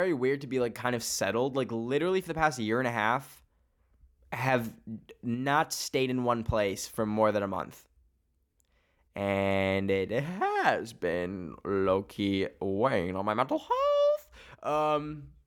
weird to be like kind of settled, like literally for the past year and a half, have not stayed in one place for more than a month. And it has been low-key weighing on my mental health. Um.